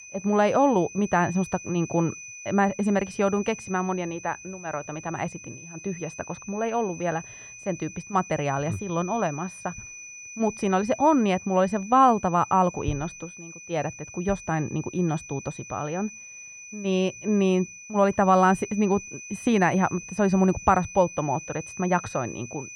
Et mulla ei ollut mitään sellaista, niin mä esimerkiksi joudun keksimään monia niitä numeroita, mitä mä esitin ihan tyhjästä, koska mulla ei ollut vielä sen tyyppistä materiaalia silloin olemassa. Mutta siinä oli se onni, että mulla oli se valtava alkuinnostus, niin kuin tiedätte, että kun jostain niin kun innostuu tosi paljon, niin... niin mulla oli tavallaan niin kuin siinä ihan, se oli se mun niin paras polttomoottori, että sitten mä jaksoin niin